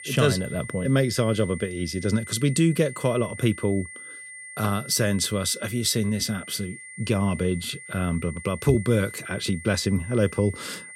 shine does, at that point it makes our job a bit easier doesn't it because we do get quite a lot of people uh, saying to us, have you seen this absolute garbage? Um, blah, blah, blah. Paul Burke, actually, bless him. Hello, Paul.